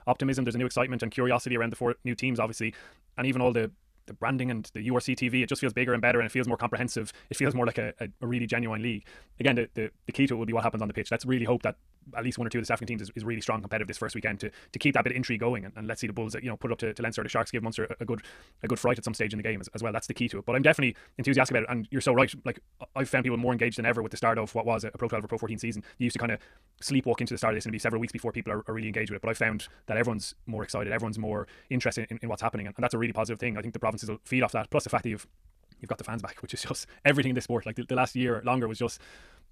optimism there's a new excitement and curiosity around the four new teams obviously and even all the the branding and the urc tv it just feels bigger and better and it feels more comprehensive it feels more like a a, a really genuine league again the, the the key to it will be what happens on the pitch let's really hope that at least one or two of the South African teams is, is really strong and competitive this first weekend to to keep that bit of intrigue going and, and let's see the Bulls uh, you know put it up to, to Leinster or the Sharks give Munster a, a good a good fright at some stage in the game as as well. That's the key to it. But I'm definitely enthusiastic about it and you're so right. Like I've found people more engaged than ever with the start of what was a, a pro twelve or pro fourteen season. You used to kinda Sleepwalk into the start of this, and it'll be several weeks before people are, are really engaged with it. But i found that everyone's more excited, everyone's more interested in in what's happening, and and that's a really positive thing. I think the provinces will feed off that. Plus the fact that you've you've got the fans back, which is just everything in this sport. Like the the last year or longer was just